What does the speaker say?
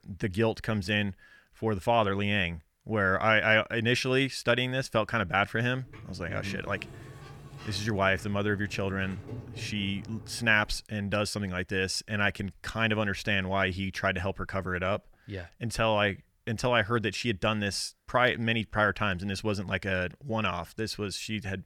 the guilt comes in for the father, Liang where I, I initially studying this felt kind of bad for him i was like mm-hmm. oh shit like this is your wife the mother of your children she snaps and does something like this and i can kind of understand why he tried to help her cover it up yeah until i until i heard that she had done this pri- many prior times and this wasn't like a one-off this was she had